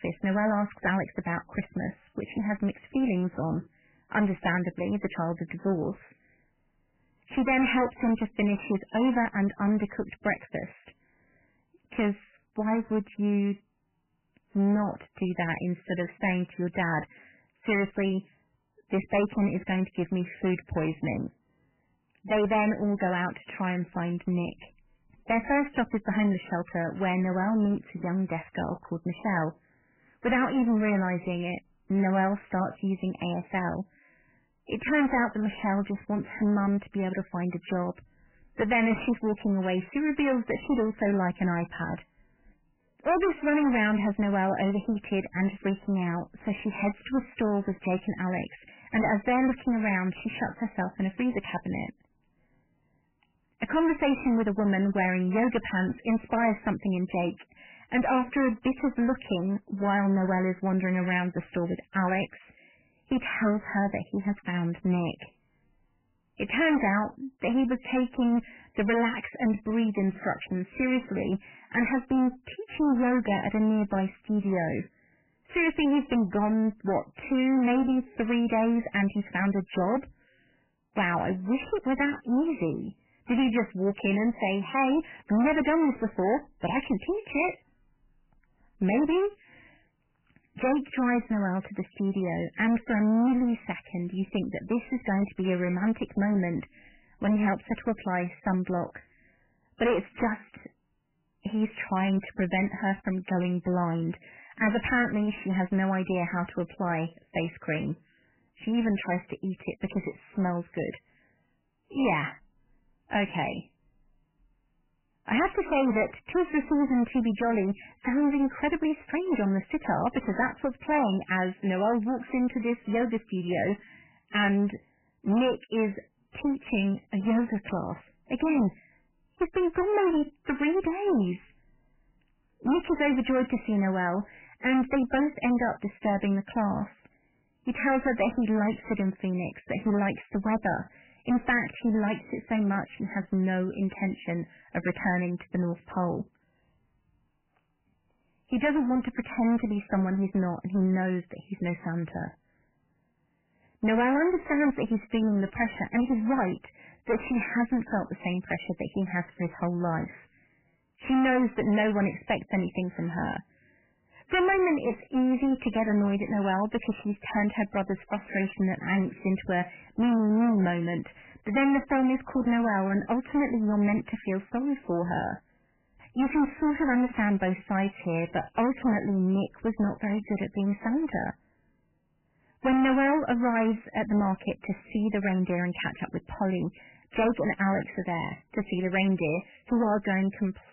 Noelle asks Alex about Christmas, which he has mixed feelings on, understandably, the child of divorce. She then helps him to finish his over and undercooked breakfast. Because why would you not do that instead of saying to your dad, seriously, this bacon is going to give me food poisoning? they then all go out to try and find nick their first stop is the homeless shelter where noelle meets a young deaf girl called michelle without even realizing it noelle starts using asl. it turns out that michelle just wants her mum to be able to find a job but then as she's walking away she reveals that she'd also like an ipad. all this running around has noel overheated and freaking out so she heads to a store with jake and alex and as they're looking around she shuts herself in a freezer cabinet. A conversation with a woman wearing yoga pants inspires something in Jake and after a bit of looking while Noel is wandering around the store with Alex he tells her that he has found Nick. It turns out that he was taking the relax and breathe instructions seriously and has been teaching yoga at a nearby studio. Seriously he's been gone what two maybe 3 days and he's found a job. Wow, I wish it were that easy. Did he just walk in and say, Hey, never done this before, but I can teach it? Maybe. Jake drives Noelle to the studio, and for a millisecond, you think that this is going to be a romantic moment when he helps her to apply sunblock. But it's just he's trying to prevent her from going blind, as apparently she has no idea how to apply face cream. She even tries to eat it because it smells good. Yeah. Okay. I have to say that "Tis the Season to Be Jolly" sounds incredibly strange on the sitar because that's what's playing as Noel walks into this yoga studio and Nick is teaching a yoga class. Again, he's been gone maybe 3 days. Nick is overjoyed to see Noel and they both end up disturbing the class. He tells her that he likes it in Phoenix, that he likes the weather in fact he likes it so much he has no intention of returning to the north pole he doesn't want to pretend to be someone he's not and he knows that he's no santa noel understands that he's feeling the pressure and he's right that she hasn't felt the same pressure that he has for his whole life she knows that no one expects anything from her for a moment, it's easy to get annoyed at Noelle because she's turned her brother's frustration and angst into a me, me, me moment. But then the film is called Noelle, and ultimately, you're meant to feel sorry for her. You can sort of understand both sides here, but ultimately, Nick was not very good at being Santa. When Noelle arrives at the market to see the reindeer and catch up with Polly, Jake and Alex are there to see the reindeer, who are going